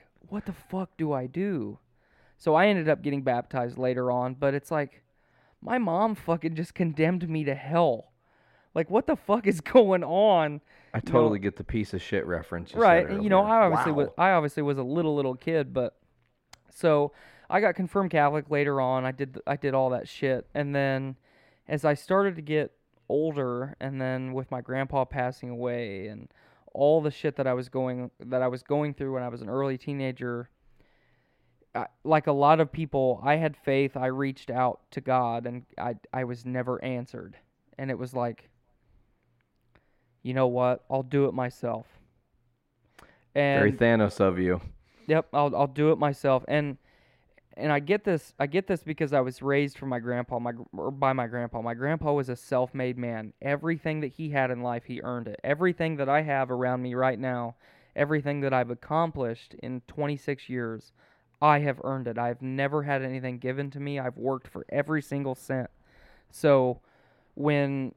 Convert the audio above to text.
what the fuck do I do? So I ended up getting baptized later on, but it's like, my mom fucking just condemned me to hell. Like what the fuck is going on? I totally you know, get the piece of shit reference, right? You know, I obviously wow. was I obviously was a little little kid, but so I got confirmed Catholic later on. I did—I did all that shit, and then as I started to get older, and then with my grandpa passing away, and all the shit that I was going—that I was going through when I was an early teenager, I, like a lot of people, I had faith. I reached out to God, and I—I I was never answered, and it was like. You know what? I'll do it myself. And, Very Thanos of you. Yep, I'll, I'll do it myself. And and I get this I get this because I was raised from my grandpa my by my grandpa. My grandpa was a self made man. Everything that he had in life, he earned it. Everything that I have around me right now, everything that I've accomplished in twenty six years, I have earned it. I've never had anything given to me. I've worked for every single cent. So when